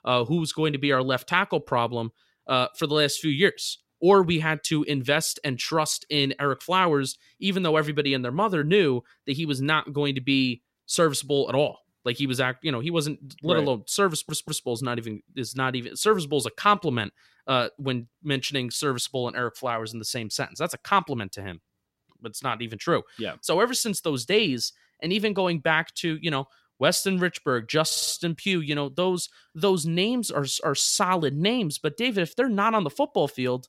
uh, "who's going to be our left tackle" problem uh, for the last few years. Or we had to invest and trust in Eric Flowers, even though everybody and their mother knew that he was not going to be serviceable at all. Like he was act, you know, he wasn't. Let right. alone serviceable is not even is not even serviceable is a compliment. Uh, when mentioning serviceable and Eric Flowers in the same sentence, that's a compliment to him, but it's not even true. Yeah. So ever since those days. And even going back to you know Weston Richburg, Justin Pugh, you know those those names are are solid names. But David, if they're not on the football field,